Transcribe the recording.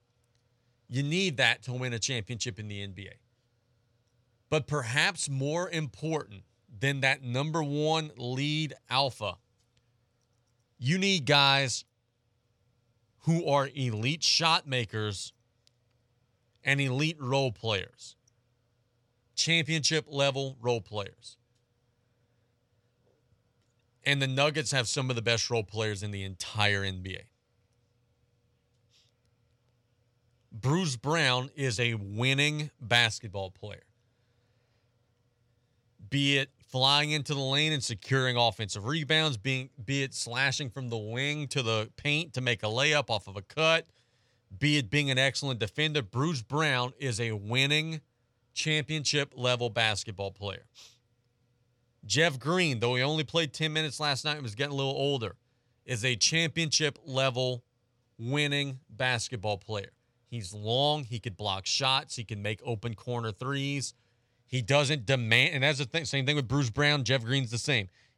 You need that to win a championship in the NBA. But perhaps more important than that number one lead alpha, you need guys who are elite shot makers and elite role players, championship level role players. And the Nuggets have some of the best role players in the entire NBA. Bruce Brown is a winning basketball player. Be it flying into the lane and securing offensive rebounds, being, be it slashing from the wing to the paint to make a layup off of a cut, be it being an excellent defender, Bruce Brown is a winning championship level basketball player. Jeff Green, though he only played 10 minutes last night and was getting a little older, is a championship level winning basketball player. He's long. He could block shots. He can make open corner threes. He doesn't demand, and that's the thing, same thing with Bruce Brown. Jeff Green's the same.